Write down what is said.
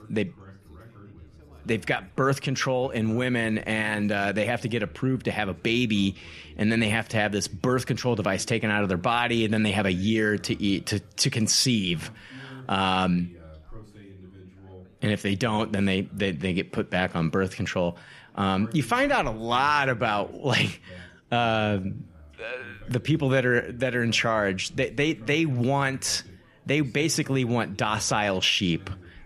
they they've got birth control in women and uh, they have to get approved to have a baby and then they have to have this birth control device taken out of their body and then they have a year to eat to to conceive. Um, and if they don't, then they, they they get put back on birth control. Um, you find out a lot about like. Uh, the people that are that are in charge, they, they they want they basically want docile sheep.